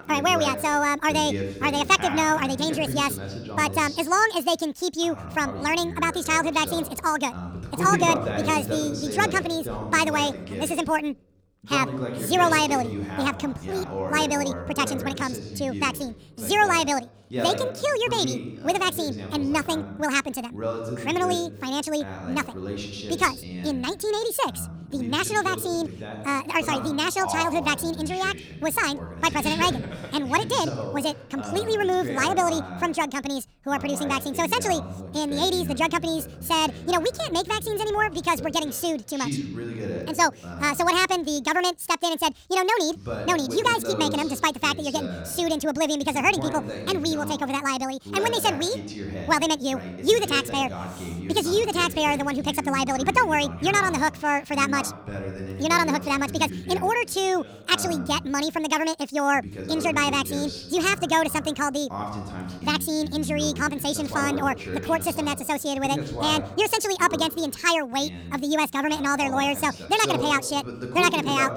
all right, where are we at? So, um are they are they effective? No. Are they dangerous? Yes. But um as long as they can keep you from learning about these childhood vaccines, it's all good. It's all good because the the drug companies by the way and this is important have zero liability they have complete liability protections when it comes to vaccine zero liability they can kill your baby with a vaccine and nothing will happen to them criminally financially nothing because in 1986 the national vaccine uh, or sorry, the National Childhood Vaccine Injury Act was signed by President Reagan. And what it did was it completely removed liability from drug companies who are producing vaccines. So essentially in the 80s, the drug companies said, you know, we can't make vaccines anymore because we're getting sued too much. And so uh, so what happened? The government stepped in and said, you know, no need no need you guys keep making them despite the fact that you're getting sued into oblivion because they're hurting people and we will take over that liability and when they said we well they meant you you the taxpayer because you the taxpayer are the one who picks up the liability but don't worry you're not on the hook for for that much you're not on the hook for that much because in order to actually get money from the government if you're Injured by a vaccine, is you have to go to something called the Vaccine Injury Compensation Fund or the court system that's associated with it, and you're essentially up against the entire weight of the U.S. government and all their lawyers. So they're not going to pay out shit. They're not going to pay out.